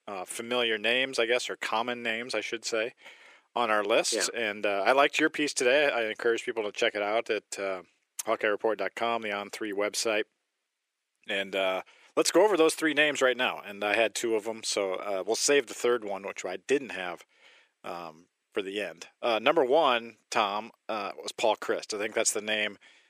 uh, familiar names, i guess, or common names, i should say, on our lists. Yeah. and uh, i liked your piece today. i encourage people to check it out at uh, hawkeye hawkeyreport.com, the on3 website. and uh, let's go over those three names right now. and i had two of them. so uh, we'll save the third one, which i didn't have. Um, for the end. Uh, number one, Tom, uh, was Paul Christ. I think that's the name